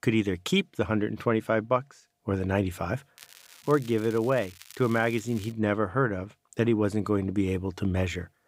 could either keep the 125 bucks or the 95 or give it away to a magazine he'd never heard of. That he wasn't going to be able to measure.